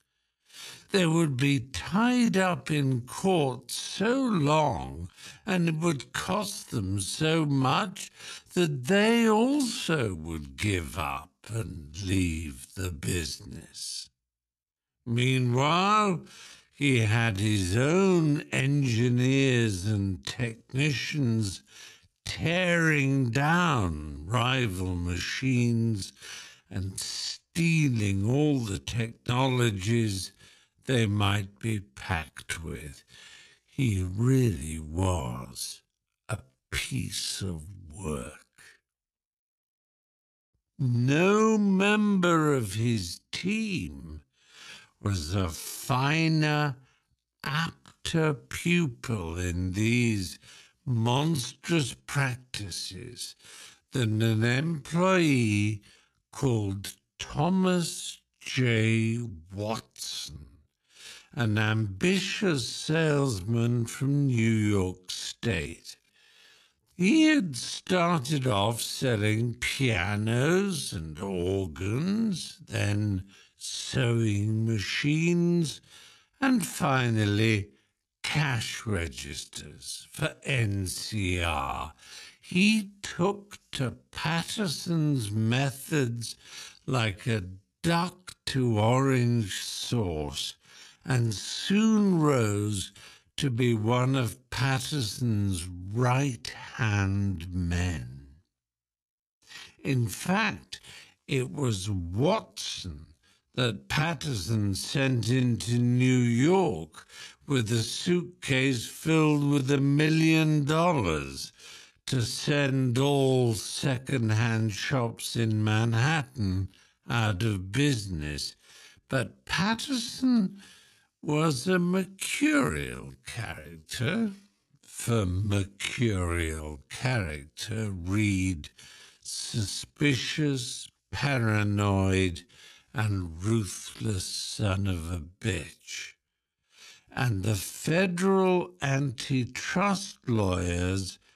They would be tied up in court so long, and it would cost them so much that they also would give up and leave the business. Meanwhile, he had his own engineers and technicians tearing down rival machines and stealing all the technologies they might be packed with. He really was a piece of work. No member of his team was a finer, apter pupil in these monstrous practices than an employee called Thomas J. Watson, an ambitious salesman from New York State. He had started off selling pianos and organs, then sewing machines, and finally cash registers for NCR. He took to Patterson's methods like a duck to orange sauce and soon rose to be one of Patterson's right-hand men. In fact it was Watson that Patterson sent into New York with a suitcase filled with a million dollars to send all second-hand shops in Manhattan out of business but Patterson was a mercurial character for mercurial character read suspicious paranoid and ruthless son of a bitch and the federal antitrust lawyers